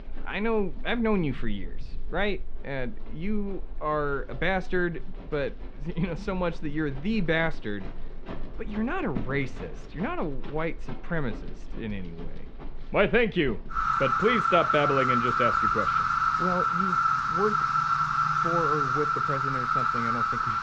i know i've known you for years right and you are a bastard, but you know so much that you're the bastard, but you're not a racist. You're not a white supremacist in any way. Why, thank you. But please stop babbling and just ask your question. Well, you work for or with the president or something. I don't think we've